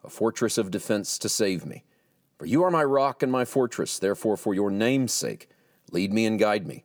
a fortress of defense to save me. For you are my rock and my fortress, therefore, for your name's sake, lead me and guide me.